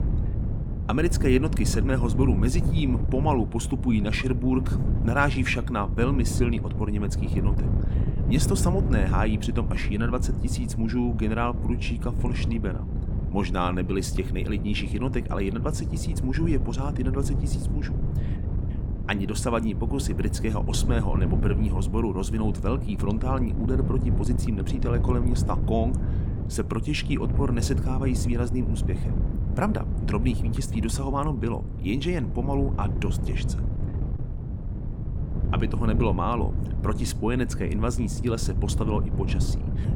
Americké jednotky 7. sboru mezi tím pomalu postupují na Šerburg Naráží však na velmi silný odpor německých jednotek. Město samotné hájí přitom až 21 tisíc mužů generál Puručíka von Schliebena. Možná nebyli z těch nejelitnějších jednotek, ale 21 tisíc mužů je pořád 21 tisíc mužů. Ani dosavadní pokusy britského 8. nebo prvního sboru rozvinout velký frontální úder proti pozicím nepřítele kolem města Kong se pro těžký odpor nesetkávají s výrazným úspěchem. Pravda, drobných vítězství dosahováno bylo, jenže jen pomalu a dost těžce. Aby toho nebylo málo, proti spojenecké invazní síle se postavilo i počasí.